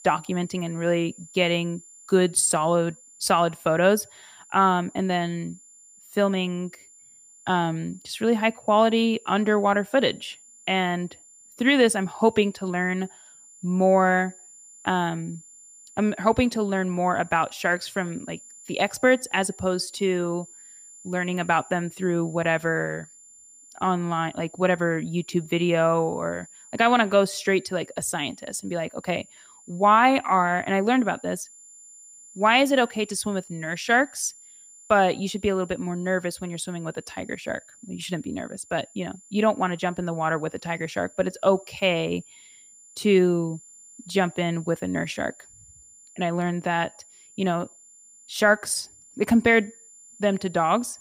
documenting and really getting good solid solid photos um, and then filming um, just really high quality underwater footage. And through this, I'm hoping to learn more. Um, I'm hoping to learn more about sharks from like the experts as opposed to learning about them through whatever online, like whatever YouTube video or like I want to go straight to like a scientist and be like, okay, why are, and I learned about this, why is it okay to swim with nurse sharks? But you should be a little bit more nervous when you're swimming with a tiger shark. You shouldn't be nervous, but you know you don't want to jump in the water with a tiger shark. But it's okay to jump in with a nurse shark. And I learned that you know sharks. they compared them to dogs. It's